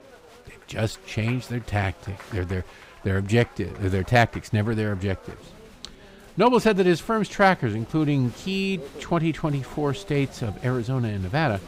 they've just changed their tactic their their their objective their tactics, never their objectives. Noble said that his firm's trackers, including key twenty twenty four states of Arizona and Nevada,